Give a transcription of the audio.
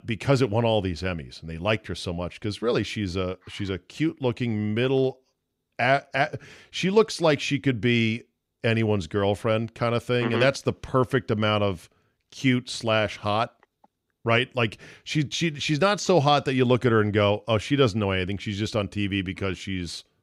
because it won all these Emmys and they liked her so much because really she's a she's a cute looking middle aged at, at, she looks like she could be anyone's girlfriend, kind of thing, mm-hmm. and that's the perfect amount of cute slash hot, right? Like she she she's not so hot that you look at her and go, oh, she doesn't know anything. She's just on TV because she's